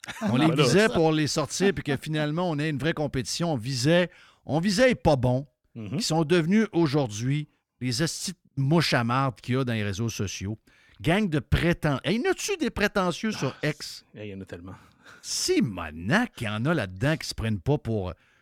non, les visait non, pour ça. les sortir, puis que finalement, on a une vraie compétition. On visait, on visait les pas bons. Mm-hmm. Ils sont devenus aujourd'hui les mouches mouchamardes qu'il y a dans les réseaux sociaux. Gang de prétendants. Et il y hey, des prétentieux ah, sur X. Il y en a tellement. Si monac, qu'il y en a là-dedans qui ne se prennent pas pour...